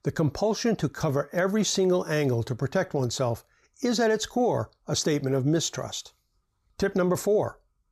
the compulsion to cover every single angle to protect oneself is at its core a statement of mistrust tip number four